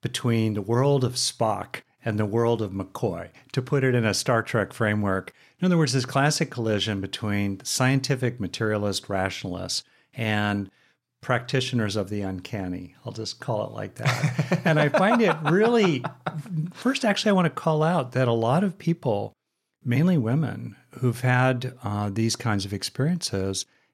between the world of Spock. And the world of McCoy, to put it in a Star Trek framework. In other words, this classic collision between scientific, materialist, rationalists, and practitioners of the uncanny. I'll just call it like that. and I find it really, first, actually, I want to call out that a lot of people, mainly women, who've had uh, these kinds of experiences